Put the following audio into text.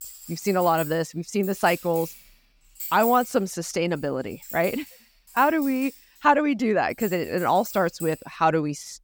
You've seen a lot of this. We've seen the cycles. I want some sustainability, right? how do we how do we do that because it, it all starts with how do we